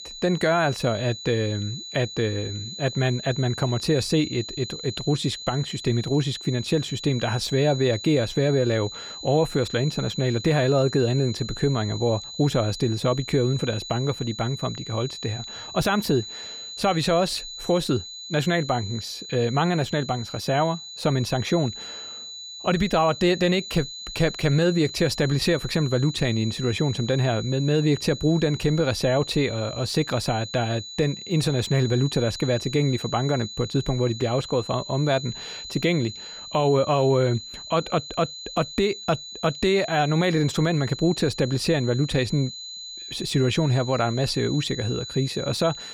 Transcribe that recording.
den gør altså, at, øh, at, øh, at, man, at, man, kommer til at se et, et, et, russisk banksystem, et russisk finansielt system, der har sværere ved at agere, svære ved at lave overførsler internationalt, og det har allerede givet anledning til bekymringer, hvor russere har stillet sig op i køer uden for deres banker, for de for, om de kan holde til det her. Og samtidig så har vi så også frusset øh, mange af nationalbankens reserver som en sanktion, og det bidrager at det, den ikke kan, kan, kan medvirke til at stabilisere for eksempel valutaen i en situation som den her, med, medvirke til at bruge den kæmpe reserve til at, at sikre sig, at der er den internationale valuta, der skal være tilgængelig for bankerne på et tidspunkt, hvor de bliver afskåret fra omverdenen tilgængelig. Og, og, og, og, og, og, det, og, og det er normalt et instrument, man kan bruge til at stabilisere en valuta i sådan situation her, hvor der er en masse usikkerhed og krise. Og så,